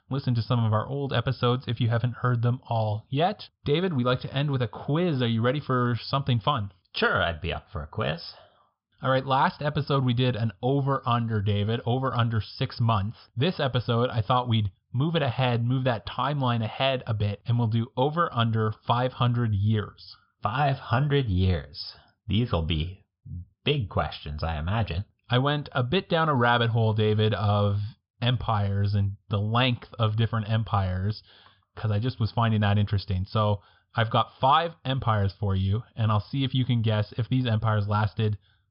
listen to some of our old episodes if you haven't heard them all yet. David, we'd like to end with a quiz. Are you ready for something fun? Sure, I'd be up for a quiz. All right, last episode we did an over under, David, over under six months. This episode, I thought we'd move it ahead, move that timeline ahead a bit, and we'll do over under 500 years. 500 years. These will be big questions, I imagine. I went a bit down a rabbit hole, David, of empires and the length of different empires, because I just was finding that interesting. So I've got five empires for you, and I'll see if you can guess if these empires lasted.